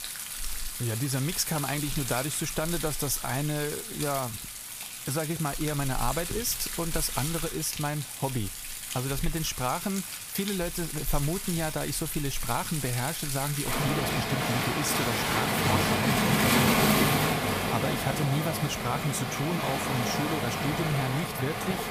Ja, dieser Mix kam eigentlich nur dadurch zustande, dass das eine, ja, sag ich mal, eher meine Arbeit ist und das andere ist mein Hobby. Also das mit den Sprachen, viele Leute vermuten ja, da ich so viele Sprachen beherrsche, sagen die, okay, da ist bestimmt Linguist oder Sprachforscher oder irgendwas in der Richtung, aber ich hatte nie was mit Sprachen zu tun, auch von Schule oder Studium her nicht wirklich